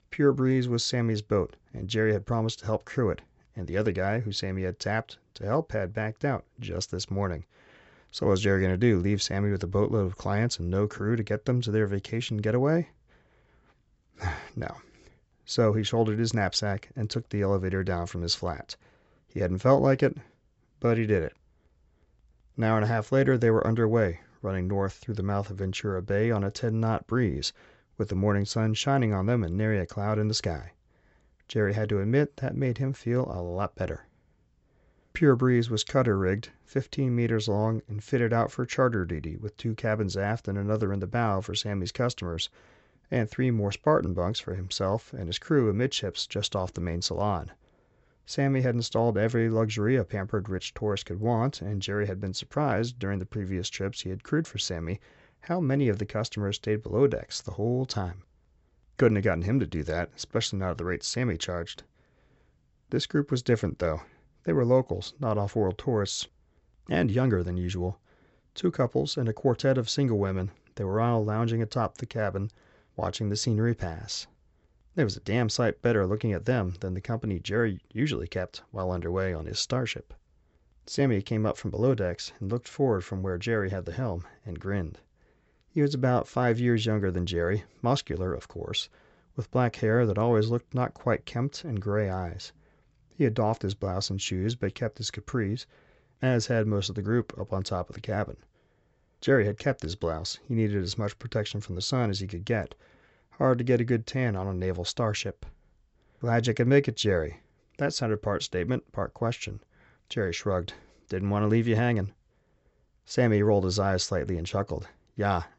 Pure Breeze was Sammy's boat, and Jerry had promised to help crew it, and the other guy, who Sammy had tapped to help, had backed out just this morning. So, what was Jerry going to do? Leave Sammy with a boatload of clients and no crew to get them to their vacation getaway? no. So he shouldered his knapsack and took the elevator down from his flat. He hadn't felt like it, but he did it. An hour and a half later they were underway, running north through the mouth of Ventura Bay on a ten knot breeze, with the morning sun shining on them and nary a cloud in the sky. Jerry had to admit that made him feel a lot better. Pure Breeze was cutter rigged, fifteen meters long, and fitted out for charter duty, with two cabins aft and another in the bow for Sammy's customers. And three more Spartan bunks for himself and his crew amidships just off the main salon. Sammy had installed every luxury a pampered rich tourist could want, and Jerry had been surprised, during the previous trips he had crewed for Sammy, how many of the customers stayed below decks the whole time. Couldn't have gotten him to do that, especially not at the rates Sammy charged. This group was different, though. They were locals, not off world tourists, and younger than usual. Two couples and a quartet of single women, they were all lounging atop the cabin. Watching the scenery pass. There was a damn sight better looking at them than the company Jerry usually kept while underway on his starship. Sammy came up from below decks and looked forward from where Jerry had the helm and grinned. He was about five years younger than Jerry, muscular, of course, with black hair that always looked not quite kempt and gray eyes. He had doffed his blouse and shoes but kept his caprice, as had most of the group up on top of the cabin. Jerry had kept his blouse. He needed as much protection from the sun as he could get. Hard to get a good tan on a naval starship. Glad you could make it, Jerry. That sounded part statement, part question. Jerry shrugged. Didn't want to leave you hanging. Sammy rolled his eyes slightly and chuckled. Yeah,